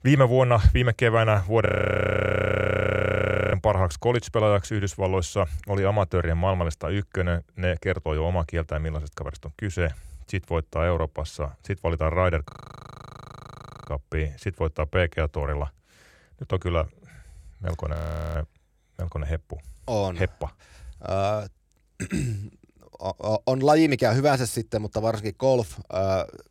viime vuonna, viime keväänä vuoden parhaaksi college Yhdysvalloissa. Oli amatöörien maailmallista ykkönen. Ne kertoo jo omaa kieltään, millaiset kaverista on kyse. Sitten voittaa Euroopassa, sitten valitaan Ryder Cupiin, sitten voittaa pk torilla Nyt on kyllä melkoinen, melkoinen heppu. On. On, on laji, mikä hyvä sitten, mutta varsinkin golf. Ää,